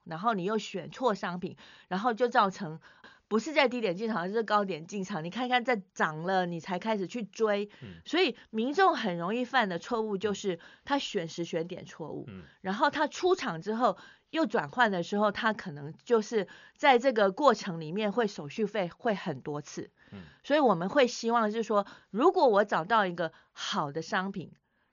然后你又选错商品，然后就造成。不是在低点进场，是在高点进场。你看看在涨了，你才开始去追。所以民众很容易犯的错误就是他选时选点错误，然后他出场之后又转换的时候，他可能就是在这个过程里面会手续费会很多次。所以我们会希望就是说，如果我找到一个好的商品。